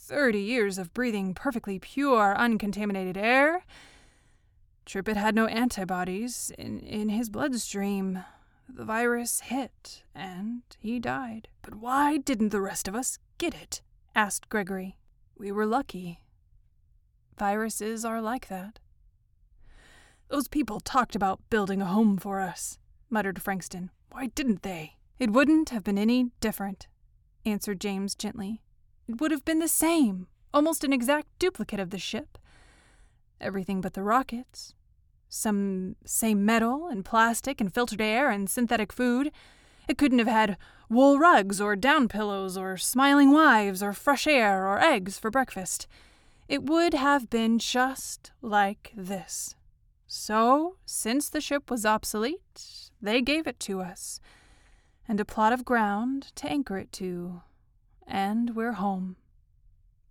30 years of breathing perfectly pure, uncontaminated air, Tripit had no antibodies in, in his bloodstream. The virus hit, and he died. But why didn't the rest of us get it? asked Gregory. We were lucky. Viruses are like that. Those people talked about building a home for us, muttered Frankston. Why didn't they? It wouldn't have been any different, answered James gently. It would have been the same, almost an exact duplicate of the ship. Everything but the rockets some same metal and plastic and filtered air and synthetic food it couldn't have had wool rugs or down pillows or smiling wives or fresh air or eggs for breakfast it would have been just like this so since the ship was obsolete they gave it to us and a plot of ground to anchor it to and we're home